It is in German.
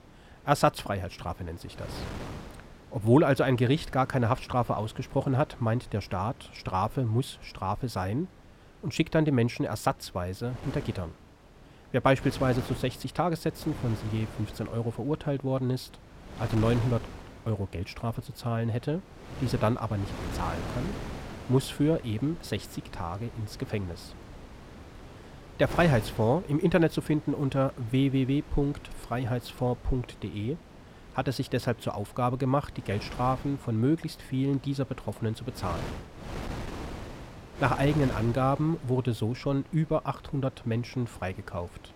Ersatzfreiheitsstrafe nennt sich das. Obwohl also ein Gericht gar keine Haftstrafe ausgesprochen hat, meint der Staat, Strafe muss Strafe sein und schickt dann die Menschen ersatzweise hinter Gittern. Wer beispielsweise zu 60-Tagessätzen von je 15 Euro verurteilt worden ist, also 900 Euro Geldstrafe zu zahlen hätte, diese dann aber nicht bezahlen kann, muss für eben 60 Tage ins Gefängnis. Der Freiheitsfonds, im Internet zu finden unter www.freiheitsfonds.de, hat es sich deshalb zur Aufgabe gemacht, die Geldstrafen von möglichst vielen dieser Betroffenen zu bezahlen. Nach eigenen Angaben wurde so schon über 800 Menschen freigekauft